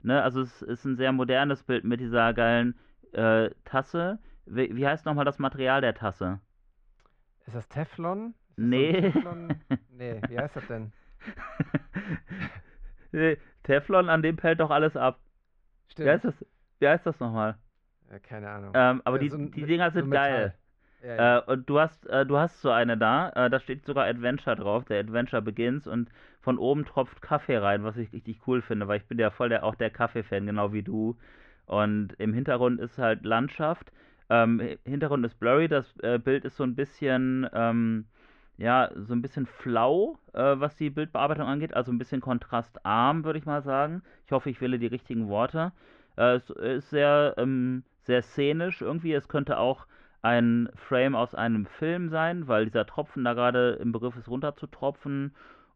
ne? Also es ist ein sehr modernes Bild mit dieser geilen äh, Tasse. Wie, wie heißt noch mal das Material der Tasse? Ist das Teflon? Ist nee. Das so Teflon? nee. Wie heißt das denn? nee. Teflon, an dem pellt doch alles ab. Stimmt. Wie, heißt das? wie heißt das noch mal? Ja, keine Ahnung. Ähm, aber ja, die, so die, die Dinger sind so geil. Ja, ja. Äh, und du hast, äh, du hast so eine da, äh, da steht sogar Adventure drauf, der Adventure begins und von oben tropft Kaffee rein, was ich richtig cool finde, weil ich bin ja voll der, auch der Kaffee-Fan, genau wie du. Und im Hintergrund ist halt Landschaft ähm, Hintergrund ist blurry, das äh, Bild ist so ein bisschen, ähm, ja, so ein bisschen flau, äh, was die Bildbearbeitung angeht, also ein bisschen kontrastarm, würde ich mal sagen. Ich hoffe, ich wähle die richtigen Worte. Äh, es ist sehr, ähm, sehr szenisch irgendwie. Es könnte auch ein Frame aus einem Film sein, weil dieser Tropfen da gerade im Begriff ist runterzutropfen